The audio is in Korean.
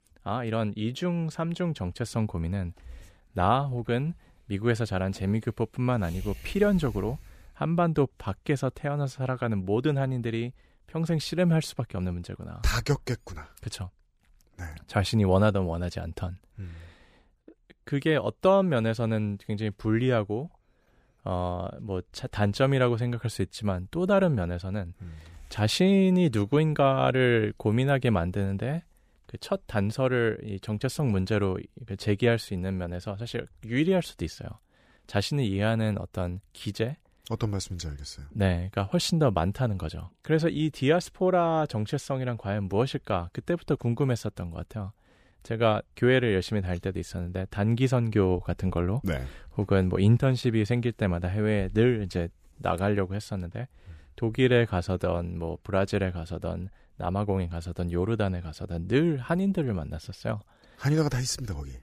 아 이런 이중 삼중 정체성 고민은 나 혹은 미국에서 자란 재미교포뿐만 아니고 필연적으로 한반도 밖에서 태어나서 살아가는 모든 한인들이 평생 씨름할 수밖에 없는 문제구나. 다 겪겠구나. 그렇죠. 네. 자신이 원하던 원하지 않던 음. 그게 어떤 면에서는 굉장히 불리하고. 어뭐 단점이라고 생각할 수 있지만 또 다른 면에서는 자신이 누구인가를 고민하게 만드는데 그첫 단서를 이 정체성 문제로 제기할 수 있는 면에서 사실 유리할 수도 있어요 자신을 이해하는 어떤 기제 어떤 말씀인지 알겠어요 네 그러니까 훨씬 더 많다는 거죠 그래서 이 디아스포라 정체성이란 과연 무엇일까 그때부터 궁금했었던 것 같아요. 제가 교회를 열심히 다닐 때도 있었는데, 단기선교 같은 걸로, 네. 혹은 뭐 인턴십이 생길 때마다 해외에 늘 이제 나가려고 했었는데, 독일에 가서든, 뭐 브라질에 가서든, 남아공에 가서든, 요르단에 가서든 늘 한인들을 만났었어요. 한인화가 다 있습니다, 거기.